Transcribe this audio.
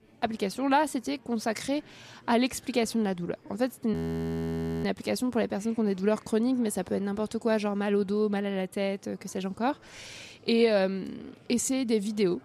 Application, là, c'était consacré à l'explication de la douleur. En fait, c'est une application pour les personnes qui ont des douleurs chroniques, mais ça peut être n'importe quoi, genre mal au dos, mal à la tête, que sais-je encore. Et, euh, et c'est des vidéos.